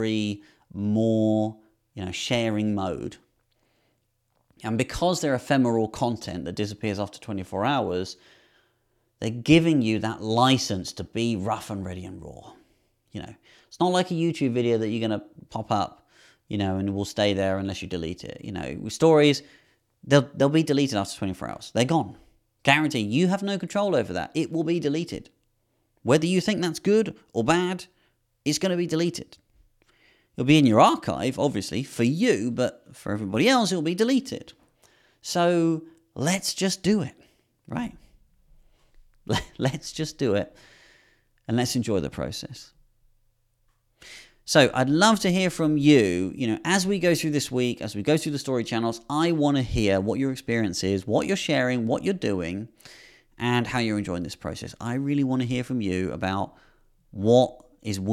more you know sharing mode. And because they're ephemeral content that disappears after twenty four hours, they're giving you that license to be rough and ready and raw. You know, it's not like a YouTube video that you're going to pop up, you know, and will stay there unless you delete it. You know, with stories they'll they'll be deleted after twenty four hours. They're gone. Guarantee you have no control over that. It will be deleted. Whether you think that's good or bad, it's going to be deleted. It'll be in your archive, obviously, for you, but for everybody else, it'll be deleted. So let's just do it, right? Let's just do it and let's enjoy the process. So I'd love to hear from you you know as we go through this week as we go through the story channels I want to hear what your experience is what you're sharing what you're doing and how you're enjoying this process I really want to hear from you about what is